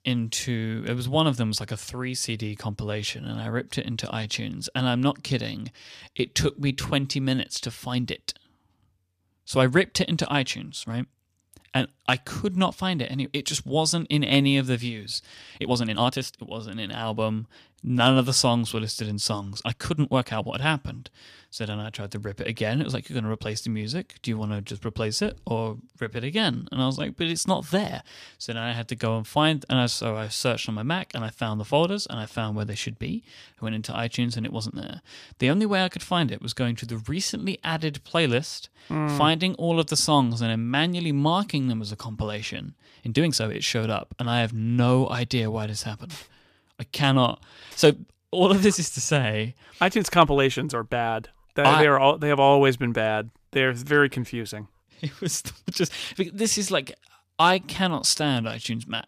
into. It was one of them it was like a three CD compilation, and I ripped it into iTunes. And I'm not kidding. It took me 20 minutes to find it. So I ripped it into iTunes, right? And I could not find it. it just wasn't in any of the views it wasn't an artist it wasn't an album none of the songs were listed in songs i couldn't work out what had happened so then i tried to rip it again it was like you're going to replace the music do you want to just replace it or rip it again and i was like but it's not there so then i had to go and find and i so i searched on my mac and i found the folders and i found where they should be i went into itunes and it wasn't there the only way i could find it was going to the recently added playlist mm. finding all of the songs and then manually marking them as a compilation in doing so it showed up and i have no idea why this happened i cannot so all of this is to say iTunes compilations are bad. They, I, they, are all, they have always been bad. They're very confusing. It was just, this is like, I cannot stand iTunes